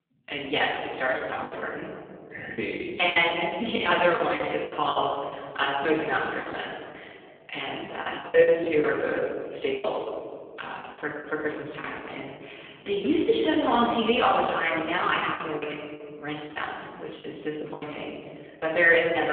And yes, it stars Dolly Parton. Hey. And the other one is called uh, Smoky Mountain Christmas. And uh, those two are both staples. Uh, for for Christmas time, and they used to show them on TV all the time, and now I have to like rent them, which is disappointing. But there is